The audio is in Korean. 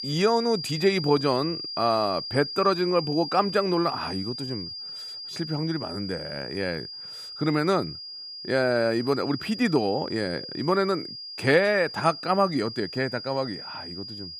이현우 DJ 버전 아, 배 떨어진 걸 보고 깜짝 놀라. 아 이것도 좀 실패 확률이 많은데 예 그러면은 예 이번에 우리 p d 도예 이번에는 개다 까마귀 어때요 개다 까마귀 아 이것도 좀아